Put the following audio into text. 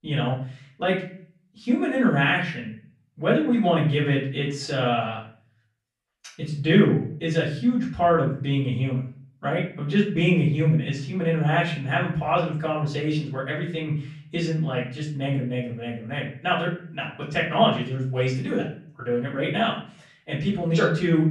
you know, like human interaction, whether we want to give it its, uh, it's due is a huge part of being a human right of just being a human is human interaction and having positive conversations where everything isn't like just negative negative negative, negative. now there now with technology there's ways to do that we're doing it right now and people need sure. to